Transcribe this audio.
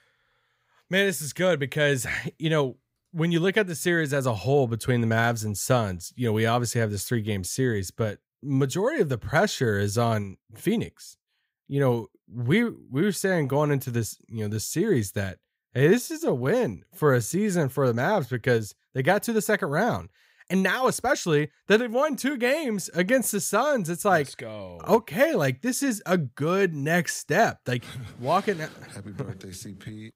Man, this is good because, you know, when you look at the series as a whole between the Mavs and Suns, you know, we obviously have this three game series, but majority of the pressure is on Phoenix. You know, we, we were saying going into this, you know, this series that hey, this is a win for a season for the Mavs because they got to the second round. And now, especially that they've won two games against the Suns, it's like, go. okay, like this is a good next step. Like walking. Happy birthday, CP.